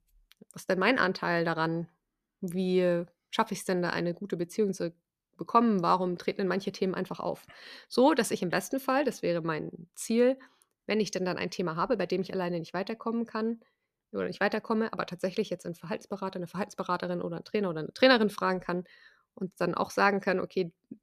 Was ist denn mein Anteil daran? Wie. Schaffe ich es denn, da eine gute Beziehung zu bekommen, warum treten denn manche Themen einfach auf? So, dass ich im besten Fall, das wäre mein Ziel, wenn ich denn dann ein Thema habe, bei dem ich alleine nicht weiterkommen kann, oder nicht weiterkomme, aber tatsächlich jetzt einen Verhaltsberater, eine Verhaltsberaterin oder einen Trainer oder eine Trainerin fragen kann und dann auch sagen kann, okay,